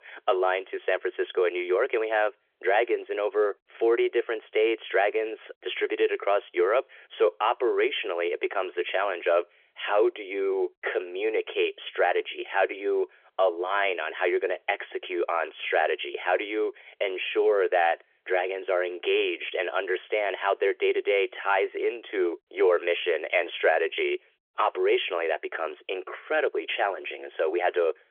aligned to san francisco and new york and we have dragons in over 40 different states dragons distributed across europe so operationally it becomes the challenge of how do you communicate strategy how do you align on how you're going to execute on strategy how do you ensure that dragons are engaged and understand how their day-to-day ties into your mission and strategy Operationally, that becomes incredibly challenging. And so we had to